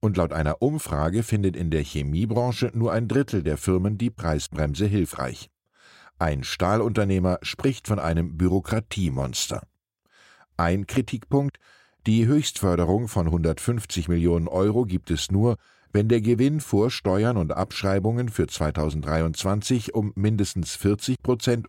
Und laut einer Umfrage findet in der Chemiebranche nur ein Drittel der Firmen die Preisbremse hilfreich. Ein Stahlunternehmer spricht von einem Bürokratiemonster. Ein Kritikpunkt. Die Höchstförderung von 150 Millionen Euro gibt es nur, wenn der Gewinn vor Steuern und Abschreibungen für 2023 um mindestens 40 Prozent